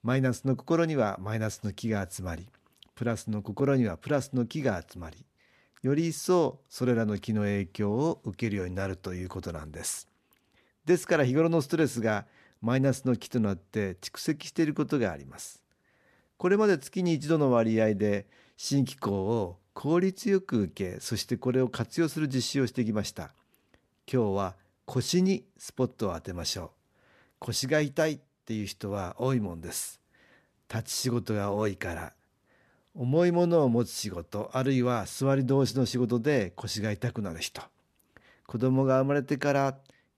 マイナスの心にはマイナスの木が集まり、プラスの心にはプラスの木が集まり、より一層それらの木の影響を受けるようになるということなんです。ですから日頃のストレスがマイナスの気となって蓄積していることがあります。これまで月に一度の割合で新機構を効率よく受けそしてこれを活用する実習をしてきました。今日は腰にスポットを当てましょう。腰が痛いっていう人は多いもんです。立ち仕事が多いから重いものを持つ仕事あるいは座り同士の仕事で腰が痛くなる人子供が生まれてから